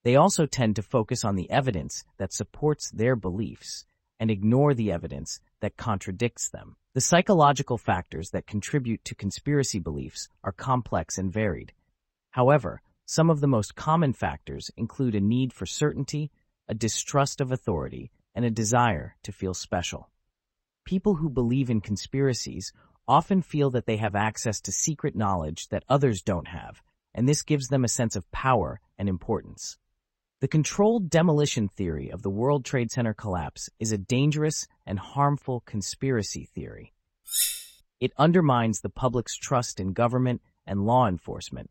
They also tend to focus on the evidence that supports their beliefs and ignore the evidence. That contradicts them. The psychological factors that contribute to conspiracy beliefs are complex and varied. However, some of the most common factors include a need for certainty, a distrust of authority, and a desire to feel special. People who believe in conspiracies often feel that they have access to secret knowledge that others don't have, and this gives them a sense of power and importance. The controlled demolition theory of the World Trade Center collapse is a dangerous and harmful conspiracy theory. It undermines the public's trust in government and law enforcement,